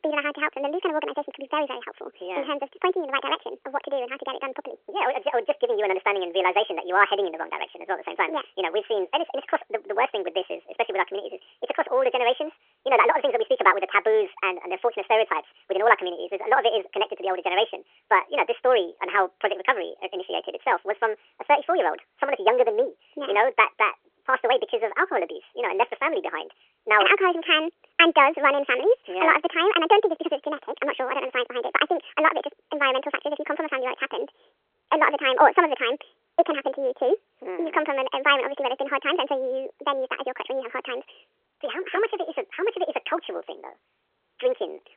but you don't know how to help them, then these kind of organisations can be very, very helpful yeah. in terms of just pointing you in the right direction of what to do and how to get it done properly. Yeah, or, or just giving you an understanding and realization that you are heading in the wrong direction as well. At the same time, yeah, you know, we've seen, and it's and it's across the the worst thing with this is, especially with our communities, is. It's across all the generations. You know, like a lot of the things that we speak about with the taboos and, and the unfortunate stereotypes within all our communities is a lot of it is connected to the older generation. But, you know, this story and how Project Recovery initiated itself was from a 34 year old, someone that's younger than me, yeah. you know, that, that passed away because of alcohol abuse, you know, and left the family behind. Now, and alcoholism can and does run in families yeah. a lot of the time and i don't think it's because it's genetic i'm not sure i don't know the science behind it but i think a lot of it's just environmental factors if you come from a family where it's happened a lot of the time or some of the time it can happen to you too mm. you come from an environment obviously where there's been hard times and so you then use that as your crutch when you have hard times see how how just, much of it is a how much of it is a cultural thing though drinking